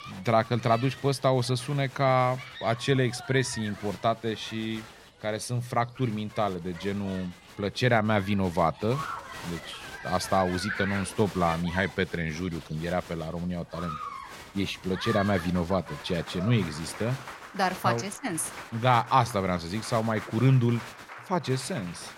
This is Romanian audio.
Dacă îl traduci pe ăsta, o să sune ca acele expresii importate și care sunt fracturi mentale, de genul plăcerea mea vinovată. Deci asta auzită non-stop la Mihai Petre în juriu, când era pe la România o Talent. E și plăcerea mea vinovată, ceea ce nu există dar face sau, sens. Da, asta vreau să zic, sau mai curândul face sens.